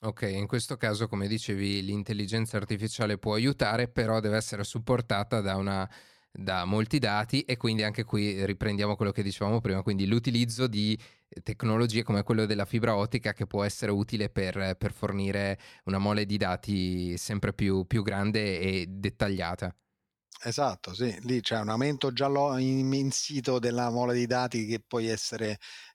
Ok, in questo caso come dicevi l'intelligenza artificiale può aiutare però deve essere supportata da, una, da molti dati e quindi anche qui riprendiamo quello che dicevamo prima, quindi l'utilizzo di tecnologie come quello della fibra ottica che può essere utile per, per fornire una mole di dati sempre più, più grande e dettagliata. Esatto, sì, lì c'è un aumento già lo, in, in sito della mole di dati che, essere,